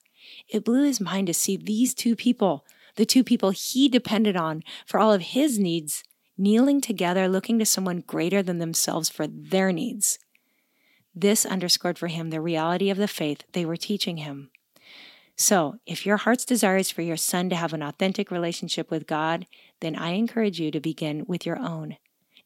It blew his mind to see these two people, the two people he depended on for all of his needs, kneeling together, looking to someone greater than themselves for their needs. This underscored for him the reality of the faith they were teaching him. So, if your heart's desire is for your son to have an authentic relationship with God, then I encourage you to begin with your own.